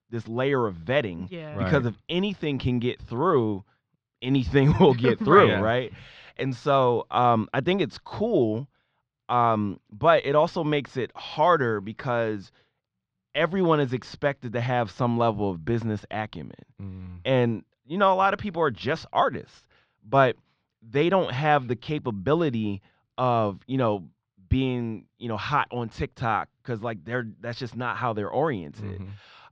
this layer of vetting yeah. right. because if anything can get through anything will get through yeah. right and so um i think it's cool um but it also makes it harder because everyone is expected to have some level of business acumen mm. and you know a lot of people are just artists but they don't have the capability of you know being you know hot on TikTok because like they're that's just not how they're oriented mm-hmm.